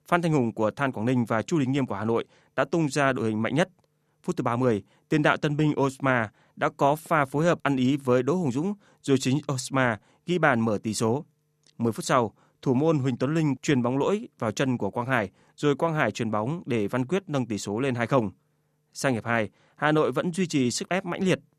Phan Thanh Hùng của Than Quảng Ninh và Chu Đình Nghiêm của Hà Nội đã tung ra đội hình mạnh nhất. Phút thứ 30, tiền đạo Tân Bình Osma đã có pha phối hợp ăn ý với Đỗ Hồng Dũng rồi chính Osma ghi bàn mở tỷ số. 10 phút sau thủ môn Huỳnh Tuấn Linh truyền bóng lỗi vào chân của Quang Hải, rồi Quang Hải truyền bóng để Văn Quyết nâng tỷ số lên 2-0. Sang hiệp 2, Hà Nội vẫn duy trì sức ép mãnh liệt